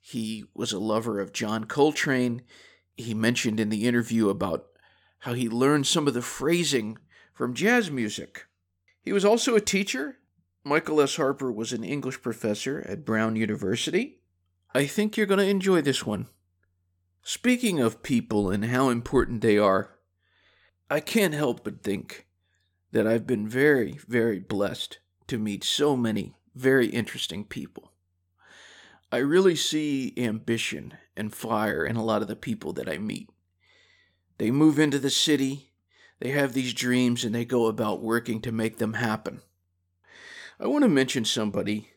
He was a lover of John Coltrane. He mentioned in the interview about how he learned some of the phrasing from jazz music. He was also a teacher. Michael S. Harper was an English professor at Brown University. I think you're going to enjoy this one. Speaking of people and how important they are, I can't help but think that I've been very, very blessed to meet so many very interesting people. I really see ambition and fire in a lot of the people that I meet. They move into the city, they have these dreams, and they go about working to make them happen. I want to mention somebody